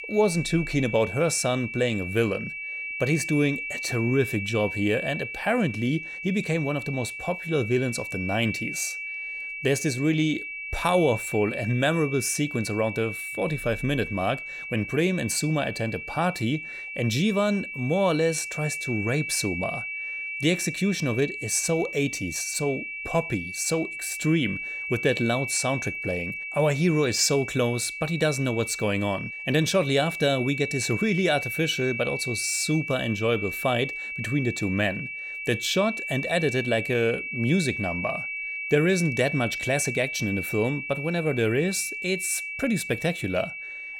wasn't too keen about her son playing a villain. But he's doing a terrific job here, and apparently he became one of the most popular villains of the 90s. There's this really Powerful and memorable sequence around the 45-minute mark when Prem and Suma attend a party and Jivan more or less tries to rape Suma. The execution of it is so 80s, so poppy, so extreme. With that loud soundtrack playing, our hero is so close, but he doesn't know what's going on. And then shortly after, we get this really artificial but also super enjoyable fight between the two men. That shot and edited like a music number. There isn't that much classic action in the film, but whenever there is, it's pretty spectacular.